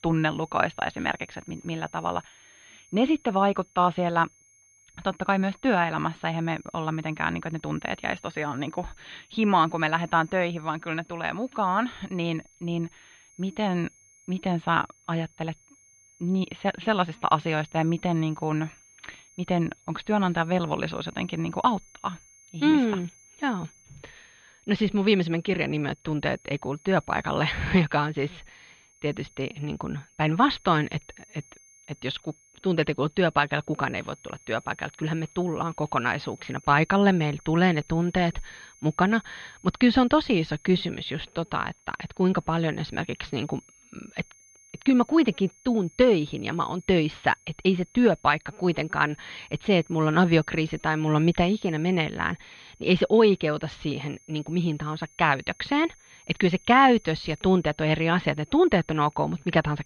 tunnelukoista esimerkiksi, että mi- millä tavalla. Ne sitten vaikuttaa siellä, totta kai myös työelämässä, eihän me olla mitenkään, niin kuin, että ne tunteet jäisi tosiaan niin kuin himaan, kun me lähdetään töihin, vaan kyllä ne tulee mukaan. Niin, niin miten, miten sä ajattelet ni- sellaisista asioista ja miten, niin miten onko työnantajan velvollisuus jotenkin niin kuin auttaa ihmistä? Mm, joo. No siis mun kirjan nimi että Tunteet ei kuulu työpaikalle, joka on siis tietysti päinvastoin, päin vastoin, että, että, että jos ku, tunteet ei kuulu työpaikalle, kukaan ei voi tulla työpaikalle. Kyllähän me tullaan kokonaisuuksina paikalle, meillä tulee ne tunteet mukana. Mutta kyllä se on tosi iso kysymys just tota, että, että, kuinka paljon esimerkiksi niin kuin, että että kyllä mä kuitenkin tuun töihin ja mä oon töissä. Että ei se työpaikka kuitenkaan, että se, että mulla on aviokriisi tai mulla on mitä ikinä meneillään, niin ei se oikeuta siihen niin kuin mihin tahansa käytökseen. Että kyllä se käytös ja tunteet on eri asiat. tunteet on ok, mutta mikä tahansa